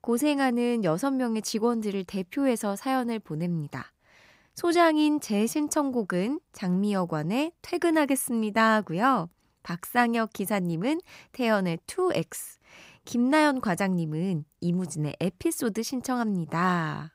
고생하는 6명의 직원들을 대표해서 사연을 보냅니다. 소장인 제 신청곡은 장미여관에 퇴근하겠습니다 하고요. 박상혁 기사님은 태연의 2X, 김나연 과장님은 이무진의 에피소드 신청합니다.